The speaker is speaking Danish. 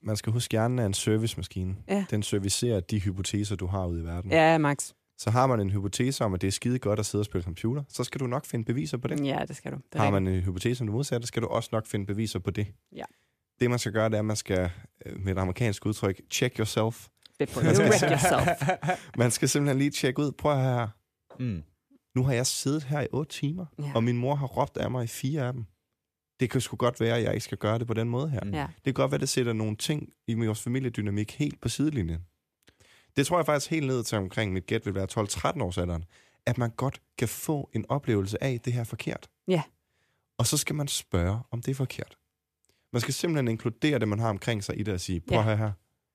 man skal huske, at er en servicemaskine. Ja. Den servicerer de hypoteser, du har ude i verden. Ja, Max. Så har man en hypotese om, at det er skide godt at sidde og spille computer, så skal du nok finde beviser på det. Ja, det skal du. Det har man en hypotese om det modsatte, så skal du også nok finde beviser på det. Ja. Det, man skal gøre, det er, at man skal, med et amerikansk udtryk, check yourself. You man skal simpelthen lige tjekke ud. Prøv at høre her. Mm. Nu har jeg siddet her i 8 timer, yeah. og min mor har råbt af mig i fire af dem. Det kan sgu godt være, at jeg ikke skal gøre det på den måde her. Yeah. Det kan godt være, at det sætter nogle ting i vores familiedynamik helt på sidelinjen. Det tror jeg faktisk helt ned til omkring at mit gæt vil være 12-13 års alderen, at man godt kan få en oplevelse af det her forkert. Yeah. Og så skal man spørge, om det er forkert. Man skal simpelthen inkludere det, man har omkring sig i det at sige, prøv at her.